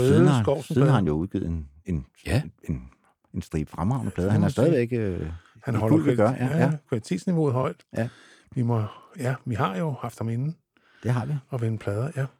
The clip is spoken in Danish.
skov. Siden har han jo udgivet en... en... Ja. en, en en stribe fremragende plader. Han, han er stadigvæk... Han holder ø- det godt. Ja, ja. ja. højt. Ja. Vi må... Ja, vi har jo haft ham inden. Det har vi. Og vende plader, ja.